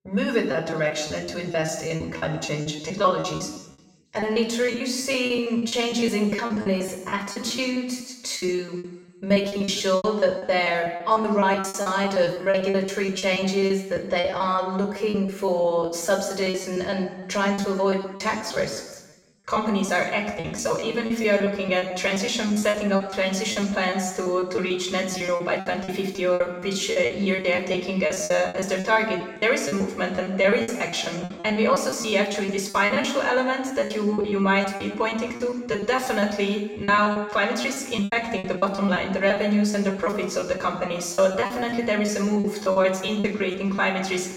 move in that direction and to invest in climate change technologies and anita are you seeing changes in companies attitudes to making sure that they're on the right side of regulatory changes that they are looking for subsidies and, and trying to avoid tax risks Companies are acting. So even if we are looking at transition, setting up transition plans to to reach net zero by 2050 or which uh, year they are taking as uh, as their target, there is a movement and there is action. And we also see actually this financial element that you you might be pointing to that definitely now climate risk impacting the bottom line, the revenues and the profits of the companies. So definitely there is a move towards integrating climate risk